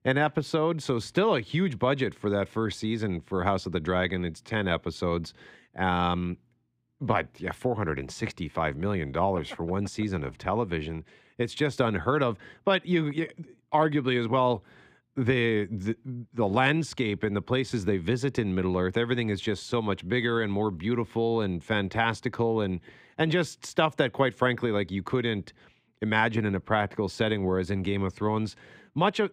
an episode so still a huge budget for that first season for House of the Dragon it's 10 episodes um but yeah 465 million dollars for one season of television it's just unheard of but you, you arguably as well the, the the landscape and the places they visit in Middle Earth everything is just so much bigger and more beautiful and fantastical and and just stuff that quite frankly like you couldn't Imagine in a practical setting, whereas in Game of Thrones, much of